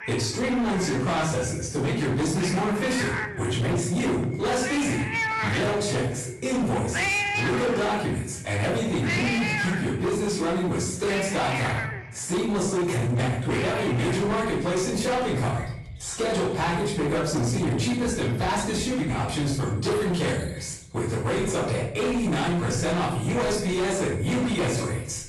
It streamlines your processes to make your business more efficient, which makes you less busy. Mail checks, invoices, legal documents, and everything you need to keep your business running with Stamps.com seamlessly connect with every major marketplace and shopping cart. Schedule package pickups and see your cheapest and fastest shipping options from different carriers with rates up to 89% off USPS and UPS rates.